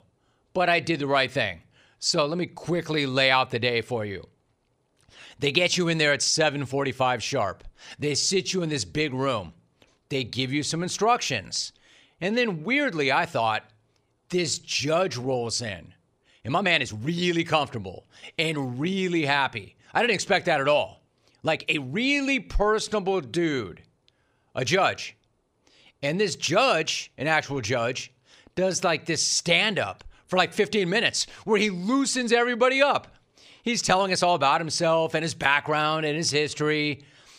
but I did the right thing. So let me quickly lay out the day for you. They get you in there at 7:45 sharp. They sit you in this big room. They give you some instructions. And then weirdly, I thought this judge rolls in. And my man is really comfortable and really happy. I didn't expect that at all. Like a really personable dude. A judge and this judge, an actual judge, does like this stand up for like 15 minutes where he loosens everybody up. He's telling us all about himself and his background and his history.